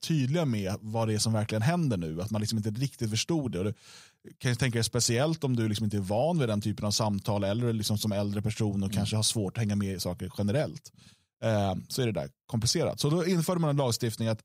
tydliga med vad det är som verkligen händer nu. Att man liksom inte riktigt förstod det. Och du, kan jag tänka speciellt om du liksom inte är van vid den typen av samtal eller liksom som äldre person och mm. kanske har svårt att hänga med i saker generellt. Så är det där komplicerat. Så då införde man en lagstiftning att